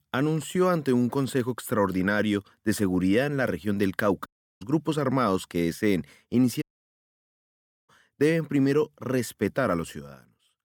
anunció ante un Consejo Extraordinario de Seguridad en la región del Cauca los grupos armados que deseen iniciar deben primero respetar a los ciudadanos.